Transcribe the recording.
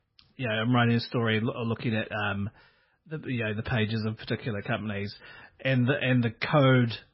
you know i'm writing a story or looking at um the, you know the pages of particular companies and the and the code